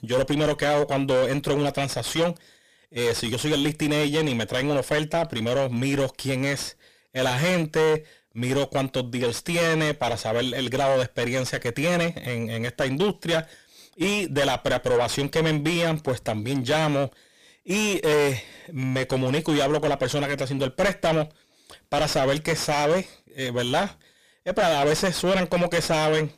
Yo lo primero que hago cuando entro en una transacción, eh, si yo soy el listing agent y me traen una oferta, primero miro quién es el agente, miro cuántos deals tiene para saber el grado de experiencia que tiene en, en esta industria, y de la preaprobación que me envían, pues también llamo y eh, me comunico y hablo con la persona que está haciendo el préstamo. Para saber que sabe, eh, ¿verdad? Y pues a veces suenan como que saben